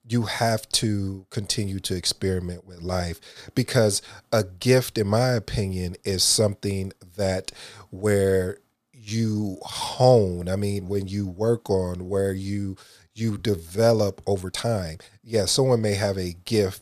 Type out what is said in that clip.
you have to continue to experiment with life because a gift in my opinion is something that where you hone i mean when you work on where you you develop over time yeah someone may have a